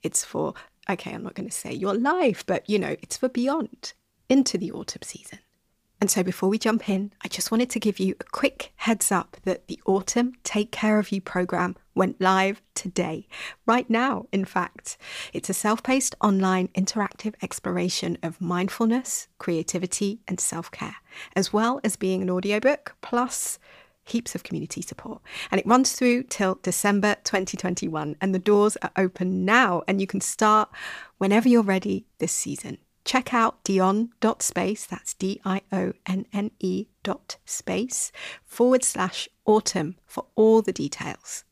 it's for, okay, I'm not going to say your life, but you know, it's for beyond into the autumn season. And so, before we jump in, I just wanted to give you a quick heads up that the Autumn Take Care of You program went live today, right now, in fact. It's a self paced online interactive exploration of mindfulness, creativity, and self care, as well as being an audiobook plus heaps of community support. And it runs through till December 2021. And the doors are open now, and you can start whenever you're ready this season. Check out dion.space, that's D I O N N E.space, forward slash autumn for all the details.